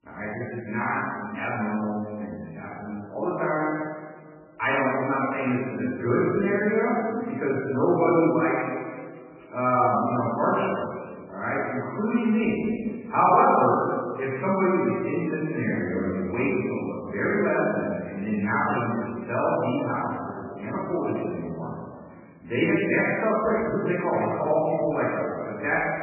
all right this is not an abnormal thing this happens all the time i don't i'm not saying this is a good scenario mm-hmm. because nobody likes um, you know hardships all right including me however if somebody is in this scenario and they wait until the very last minute and then now they need to sell the house because they can't afford it anymore they have, they have to sell it quick so who do they call? They call people like us but that's